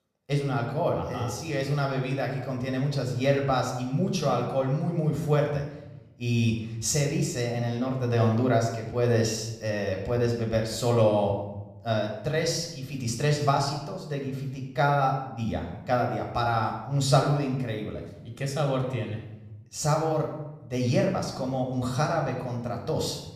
Es un alcohol, eh, sí, es una bebida que contiene muchas hierbas y mucho alcohol muy, muy fuerte. Uh-huh. Y se dice en el norte de Honduras que puedes, eh, puedes beber solo eh, tres gifitis, tres vasitos de gifiti uh-huh. cada día, cada día, para un salud increíble. ¿Y qué sabor tiene? Sabor de hierbas, como un jarabe contra tos,